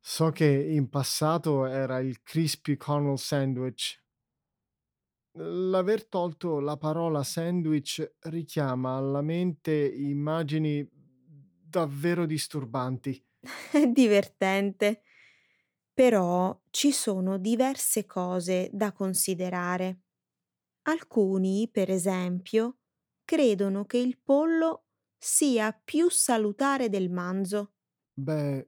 So che in passato era il Crispy Connel Sandwich. L'aver tolto la parola sandwich richiama alla mente immagini davvero disturbanti. Divertente. Però ci sono diverse cose da considerare. Alcuni, per esempio, credono che il pollo sia più salutare del manzo. Beh,